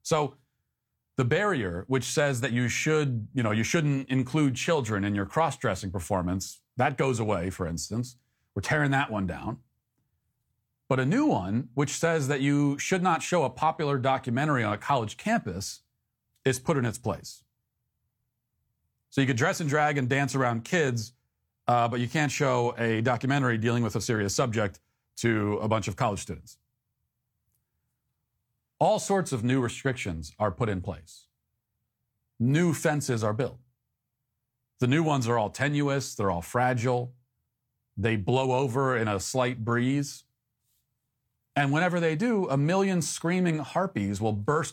So, the barrier which says that you, should, you, know, you shouldn't include children in your cross dressing performance, that goes away, for instance. We're tearing that one down. But a new one which says that you should not show a popular documentary on a college campus is put in its place. So, you could dress and drag and dance around kids, uh, but you can't show a documentary dealing with a serious subject to a bunch of college students. All sorts of new restrictions are put in place. New fences are built. The new ones are all tenuous. They're all fragile. They blow over in a slight breeze. And whenever they do, a million screaming harpies will